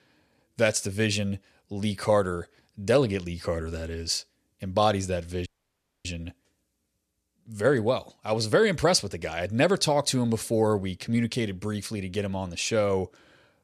that's the vision. Lee Carter, delegate Lee Carter, that is, embodies that vision very well. I was very impressed with the guy. I'd never talked to him before. We communicated briefly to get him on the show,